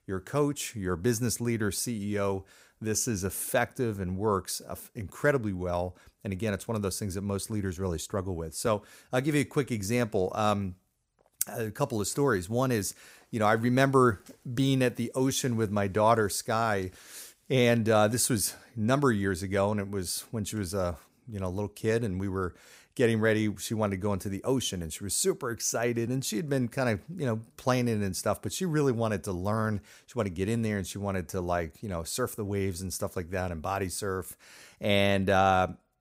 your coach, your business leader, CEO. This is effective and works incredibly well. And again, it's one of those things that most leaders really struggle with. So I'll give you a quick example um, a couple of stories. One is, you know, I remember being at the ocean with my daughter, Skye, and uh, this was a number of years ago, and it was when she was a. Uh, you know a little kid and we were getting ready she wanted to go into the ocean and she was super excited and she had been kind of you know planning and stuff but she really wanted to learn she wanted to get in there and she wanted to like you know surf the waves and stuff like that and body surf and uh